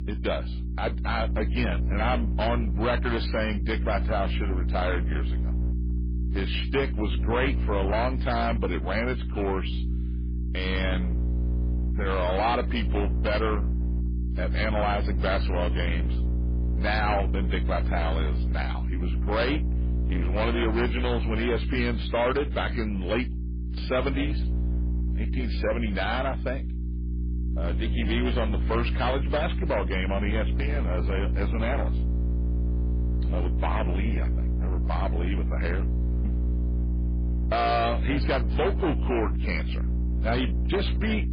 it does. I, I again, and I'm on record as saying Dick Vitale should have retired years ago. His shtick was great for a long time, but it ran its course, and there are a lot of people better at analyzing basketball games now than Dick Vitale is now. He was great. He was one of the originals when ESPN started back in late 70s, 1879, I think. Uh, Dickie V was on the first college basketball game on ESPN as, a, as an analyst uh, with Bob Lee, I think. Remember Bob Lee with the hair? Uh, he's got vocal cord cancer. Now, he just beat